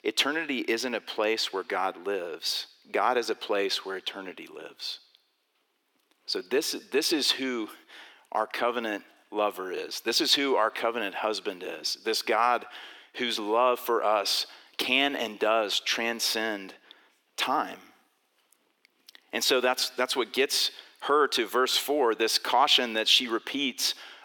Eternity isn't a place where God lives, God is a place where eternity lives. So, this, this is who our covenant lover is. This is who our covenant husband is. This God whose love for us can and does transcend. Time. And so that's, that's what gets her to verse four. This caution that she repeats